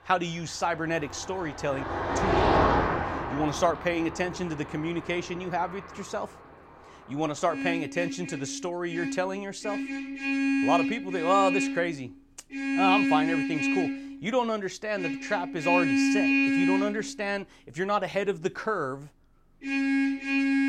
How to use cybernetic storytelling to decode. You want to start paying attention to the communication you have with yourself? You want to start paying attention to the story you're telling yourself? A lot of people think, oh, this is crazy. Oh, I'm fine. Everything's cool. You don't understand that the trap is already set. If you don't understand, if you're not ahead of the curve...